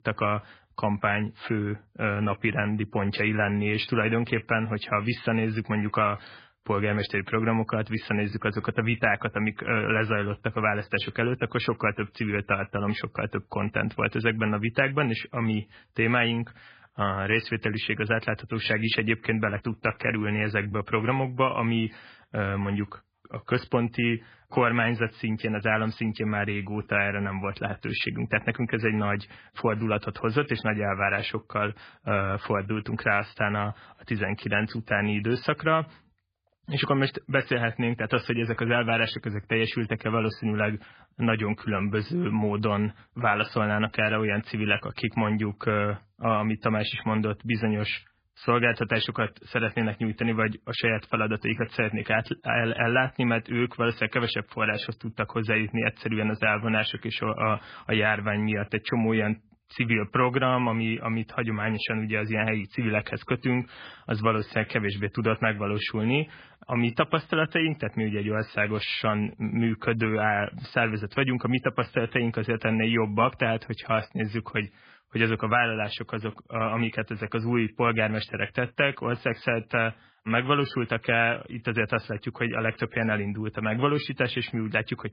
a kampány fő napi rendi pontjai lenni, és tulajdonképpen, hogyha visszanézzük mondjuk a polgármesteri programokat, visszanézzük azokat a vitákat, amik lezajlottak a választások előtt, akkor sokkal több civil tartalom, sokkal több kontent volt ezekben a vitákban, és a mi témáink, a részvételiség, az átláthatóság is egyébként bele tudtak kerülni ezekbe a programokba, ami mondjuk a központi kormányzat szintjén, az állam szintjén már régóta erre nem volt lehetőségünk. Tehát nekünk ez egy nagy fordulatot hozott, és nagy elvárásokkal uh, fordultunk rá aztán a, a 19 utáni időszakra. És akkor most beszélhetnénk, tehát az, hogy ezek az elvárások ezek teljesültek-e, valószínűleg nagyon különböző módon válaszolnának erre olyan civilek, akik mondjuk, uh, amit Tamás is mondott, bizonyos, szolgáltatásokat szeretnének nyújtani, vagy a saját feladataikat szeretnék át, el, ellátni, mert ők valószínűleg kevesebb forráshoz tudtak hozzájutni egyszerűen az elvonások és a, a, a járvány miatt. Egy csomó olyan civil program, ami, amit hagyományosan ugye az ilyen helyi civilekhez kötünk, az valószínűleg kevésbé tudott megvalósulni. A mi tapasztalataink, tehát mi ugye egy országosan működő áll, szervezet vagyunk, a mi tapasztalataink azért ennél jobbak, tehát hogyha azt nézzük, hogy, hogy azok a vállalások, azok, amiket ezek az új polgármesterek tettek, országszerte megvalósultak-e? Itt azért azt látjuk, hogy a legtöbb elindult a megvalósítás, és mi úgy látjuk,